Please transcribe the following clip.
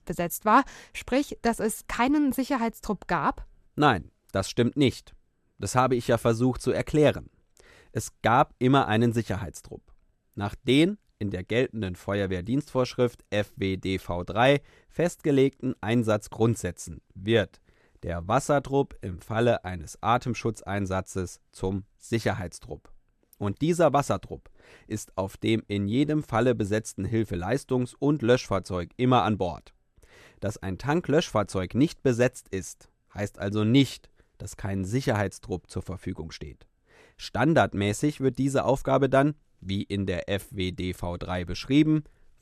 besetzt war? Sprich, dass es keinen Sicherheitstrupp gab? Nein. Das stimmt nicht. Das habe ich ja versucht zu erklären. Es gab immer einen Sicherheitsdruck. Nach den in der geltenden Feuerwehrdienstvorschrift FWDV3 festgelegten Einsatzgrundsätzen wird der Wasserdruck im Falle eines Atemschutzeinsatzes zum Sicherheitsdruck. Und dieser Wasserdruck ist auf dem in jedem Falle besetzten Hilfeleistungs- und Löschfahrzeug immer an Bord. Dass ein Tanklöschfahrzeug nicht besetzt ist, heißt also nicht, dass kein Sicherheitstrupp zur Verfügung steht. Standardmäßig wird diese Aufgabe dann, wie in der FWDV 3 beschrieben,